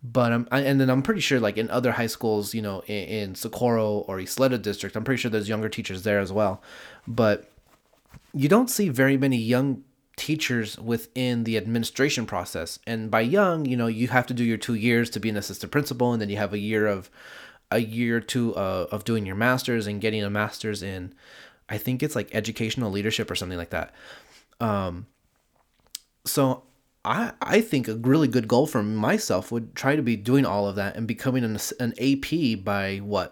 But I'm, I am and then I'm pretty sure like in other high schools, you know, in, in Socorro or Isleta district, I'm pretty sure there's younger teachers there as well. But you don't see very many young teachers within the administration process and by young you know you have to do your two years to be an assistant principal and then you have a year of a year or two uh, of doing your masters and getting a master's in I think it's like educational leadership or something like that um so I I think a really good goal for myself would try to be doing all of that and becoming an, an AP by what